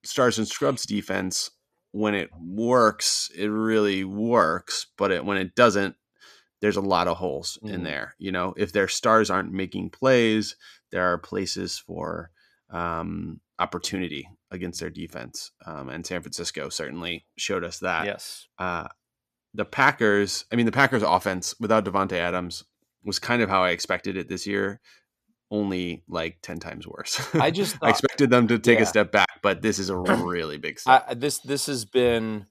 stars and scrubs defense, when it works, it really works. But it, when it doesn't, there's a lot of holes mm. in there. You know, if their stars aren't making plays, there are places for um, opportunity against their defense, um, and San Francisco certainly showed us that. Yes, uh, the Packers. I mean, the Packers' offense without Devonte Adams was kind of how I expected it this year, only like ten times worse. I just thought, I expected them to take yeah. a step back, but this is a really big. I, this this has been